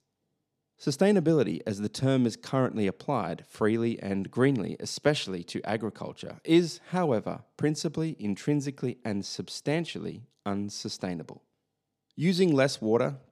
Sustainability, as the term is currently applied freely and greenly, especially to agriculture, is, however, principally, intrinsically, and substantially unsustainable. Using less water,